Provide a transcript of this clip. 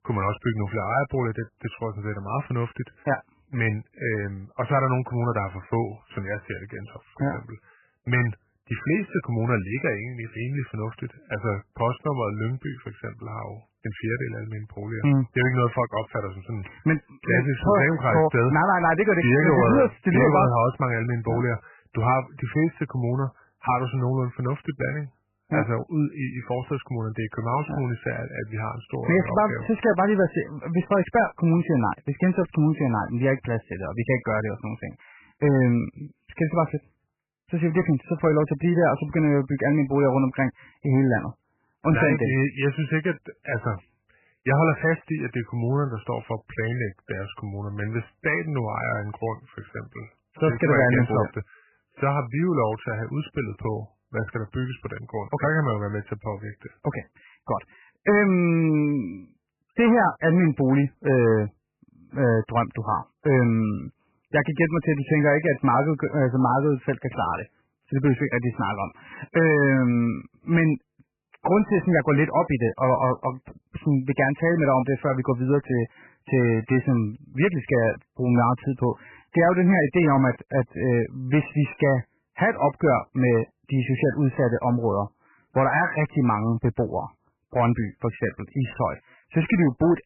kunne man også bygge nogle flere ejerboliger? Det, det tror jeg sådan set er meget fornuftigt. Ja. Men øh, Og så er der nogle kommuner, der har for få, som jeg ser det gentof, for eksempel. Ja. Men de fleste kommuner ligger egentlig rimelig fornuftigt. Altså postnummeret Lyngby, for eksempel, har jo, en fjerdedel af almindelige boliger. Mm. Det er jo ikke noget, folk opfatter som sådan en klassisk men, på, på, sted. Nej, nej, nej, det gør det ikke. Birkerød, men det, lyder, det Birkerød lyder Birkerød bare. har også mange almindelige boliger. Ja. Du har, de fleste kommuner har du sådan nogenlunde en fornuftig blanding. Ja. Altså ud i, i forstadskommunen, det er i Københavns ja. Kommunen, især, at, at vi har en stor men jeg skal opgave. Bare, så skal jeg bare lige være se. Hvis Frederiksberg Kommune siger nej, hvis Gentofte Kommune siger nej, men vi har ikke plads til det, og vi kan ikke gøre det og sådan nogle ting. Øhm, skal det så bare slippe? Så siger vi, det er fint. Så får I lov til at blive der, og så begynder vi at bygge almindelige boliger rundt omkring i hele landet. Undtagen Nej, dem. Men jeg, jeg synes ikke, at. Altså, Jeg holder fast i, at det er kommuner, der står for at planlægge deres kommuner. Men hvis staten nu ejer en grund for eksempel, så skal det, skal det være igen, en bolig. Ofte, Så har vi jo lov til at have udspillet på, hvad skal der bygges på den grund. Okay. Og der kan man jo være med til at påvirke det. Okay, godt. Øhm, det her almindelige bolig øh, øh, drøm, du har. Øhm, jeg kan gætte mig til, at du tænker ikke, at marked, altså, markedet selv kan klare det. Så det behøver vi ikke rigtig snakke om. Øhm, men. Grunden til, at jeg går lidt op i det, og vil gerne tale med dig om det, før vi går videre til det, som virkelig skal bruge meget tid på, det er jo den her idé om, at hvis vi skal have et opgør med de socialt udsatte områder, hvor der er rigtig mange beboere, Brøndby for eksempel, Ishøj, så skal de jo bo et